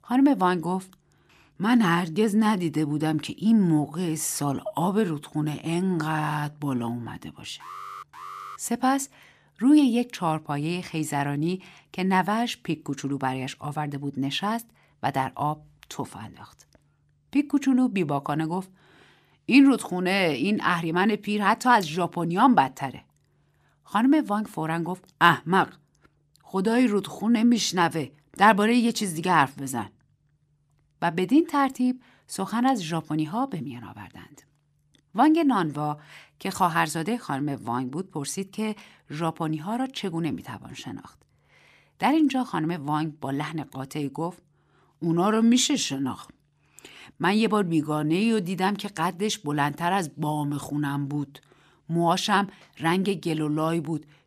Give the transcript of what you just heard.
خانم وان گفت من هرگز ندیده بودم که این موقع سال آب رودخونه انقدر بالا اومده باشه. سپس روی یک چارپایه خیزرانی که نوش پیک کوچولو برایش آورده بود نشست و در آب توف انداخت. پیک کوچولو بیباکانه گفت این رودخونه این اهریمن پیر حتی از ژاپنیان بدتره. خانم وانگ فورا گفت احمق خدای رودخونه میشنوه درباره یه چیز دیگه حرف بزن. و بدین ترتیب سخن از ژاپنی ها به میان آوردند. وانگ نانوا که خواهرزاده خانم واین بود پرسید که ژاپنی ها را چگونه میتوان شناخت در اینجا خانم واین با لحن قاطعی گفت اونا رو میشه شناخت من یه بار میگانه ای و دیدم که قدش بلندتر از بام خونم بود مواشم رنگ گلولای لای بود